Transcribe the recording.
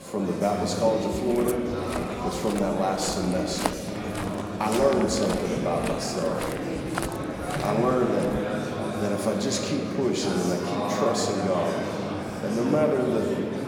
from the Baptist College of Florida was from that last semester. I learned something about myself. I learned that, that if I just keep pushing and I keep trusting God, that no matter the,